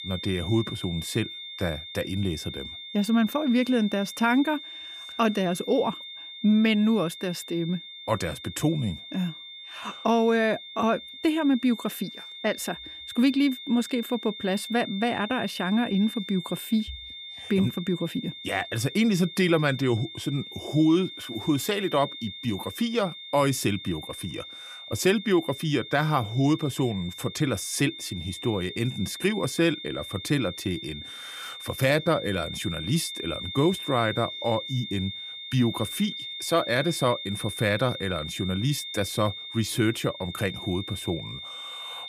når det er hovedpersonen selv, der indlæser dem. Ja, så man får i virkeligheden deres tanker og deres ord, men nu også deres stemme. Og deres betoning. Ja. Og, øh, og det her med biografier, altså, skulle vi ikke lige måske få på plads, hvad, hvad er der af genre inden for biografi? Den for biografi. Ja, altså egentlig så deler man det jo sådan hoved, hovedsageligt op i biografier og i selvbiografier. Og selvbiografier, der har hovedpersonen fortæller selv sin historie, enten skriver selv eller fortæller til en forfatter eller en journalist eller en ghostwriter, og i en biografi, så er det så en forfatter eller en journalist, der så researcher omkring hovedpersonen.